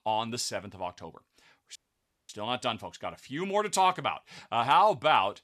on the seventh of October. We're still not done, folks. Got a few more to talk about. Uh, how about